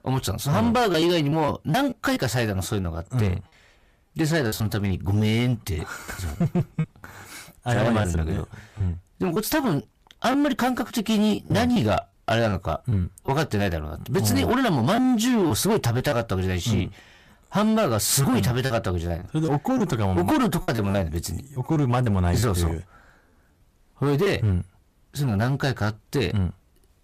思ってたの、うん。ハンバーガー以外にも何回かサイダーのそういうのがあって、うん、で、サイダーそのためにごめーんって、うん、謝るんだけど、けどうん、でもこいつ多分あんまり感覚的に何が、うん、あれなのか、分かってないだろうな、うん、別に俺らも饅頭をすごい食べたかったわけじゃないし、うん、ハンバーガーすごい食べたかったわけじゃない、うん、それで怒るとかも怒るとかでもないの別に。怒るまでもない,っていうそうそう。それで、うん、その何回かあって、うん